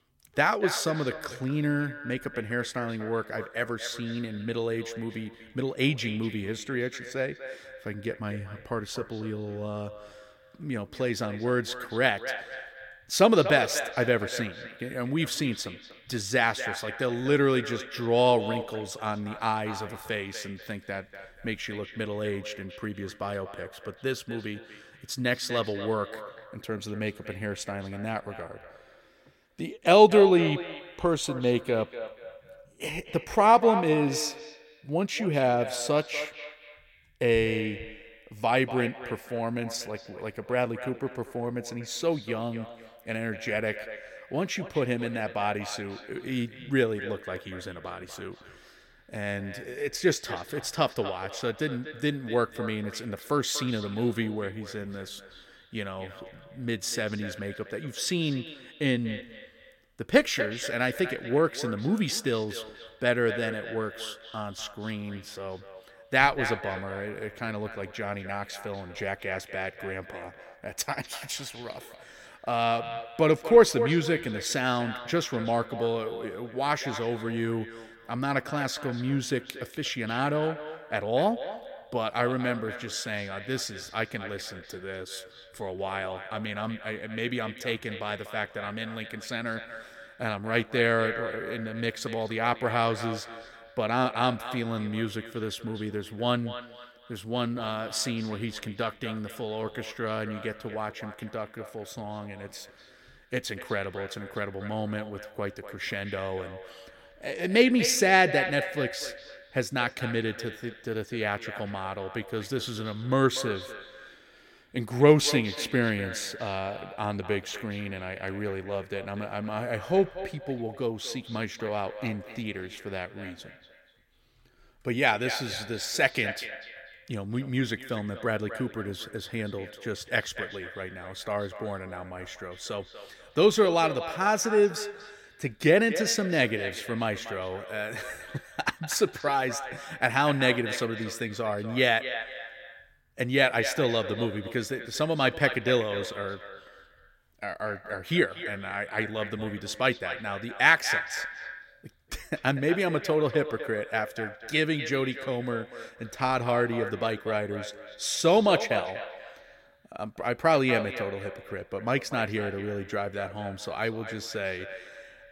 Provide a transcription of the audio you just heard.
That was some of the cleaner makeup and hairstyling work I've ever seen in middle-aged movie, middle-aging movie history, I should say. If I can get my participle, you'll, uh, you know, plays on words correct. Some of the best I've ever seen. And we've seen some disastrous, like they'll literally just draw wrinkles on the eyes of a face and think that makes you look middle-aged in previous biopics. But this movie, it's next level work in terms of the makeup and hairstyling in that regard the elderly person makeup the problem is once you have such a vibrant performance like like a Bradley Cooper performance and he's so young and energetic once you put him in that bodysuit he really looked like he was in a bodysuit and it's just tough it's tough to watch so it didn't didn't work for me and it's in the first scene of the movie where he's in this you know mid 70s makeup that you've seen in the pictures and i think it works in the movie stills better than it works on screen so that was a bummer it, it kind of looked like johnny knoxville and jackass bad grandpa at times it's just rough uh, but of course the music and the sound just remarkable it, it washes over you i'm not a classical music aficionado at all but i remember just saying uh, this is i can listen to this for a while, I mean, I'm I, maybe I'm taken by the fact that I'm in Lincoln Center, and I'm right there in the mix of all the opera houses. But I, I'm feeling music for this movie. There's one, there's one uh, scene where he's conducting the full orchestra, and you get to watch him conduct a full song, and it's it's incredible. It's an incredible moment with quite the crescendo, and it made me sad that Netflix has not committed to th- to the theatrical model because this is an immersive engrossing experience uh, on the big screen and I, I really loved it and I'm, I'm I hope people will go seek Maestro out in theaters for that reason. But yeah, this is the second, you know m- music film that Bradley Cooper has, has handled just expertly right now. A star is born and now Maestro. So those are a lot of the positives to get into some negatives for Maestro. Uh, I'm surprised at how negative some of these things are and yet, and yet, I still love the movie because some of my peccadillos are are, are here, and I, I love the movie despite that. Now, the accents—maybe like, I'm a total hypocrite after giving Jodie Comer and Todd Hardy of the Bike Riders so much hell. Um, I probably am a total hypocrite, but Mike's not here to really drive that home, so I will just say